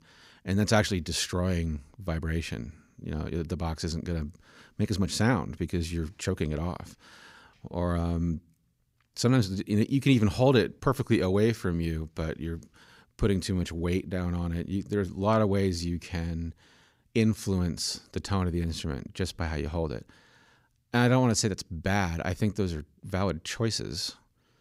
and that's actually destroying vibration. you know the box isn't gonna make as much sound because you're choking it off. or um, sometimes you, know, you can even hold it perfectly away from you, but you're putting too much weight down on it. You, there's a lot of ways you can influence the tone of the instrument just by how you hold it and i don't want to say that's bad i think those are valid choices